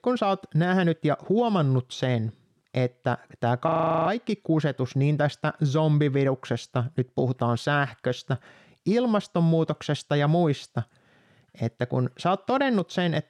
kun sä oot nähnyt ja huomannut sen, että tämä kaikki kusetus, niin tästä zombiviruksesta, nyt puhutaan sähköstä, ilmastonmuutoksesta ja muista, että kun sä oot todennut sen,